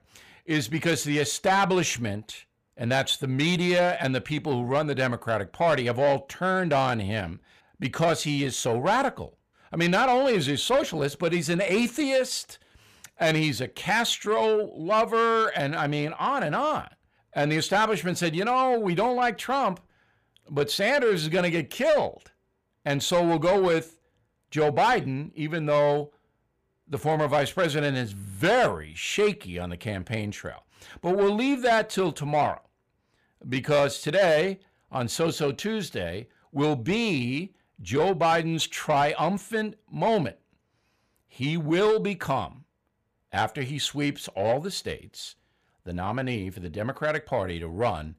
Is because the establishment, and that's the media and the people who run the Democratic Party, have all turned on him because he is so radical. I mean, not only is he a socialist, but he's an atheist and he's a Castro lover, and I mean, on and on. And the establishment said, you know, we don't like Trump, but Sanders is gonna get killed. And so we'll go with Joe Biden, even though. The former vice president is very shaky on the campaign trail. But we'll leave that till tomorrow, because today, on So So Tuesday, will be Joe Biden's triumphant moment. He will become, after he sweeps all the states, the nominee for the Democratic Party to run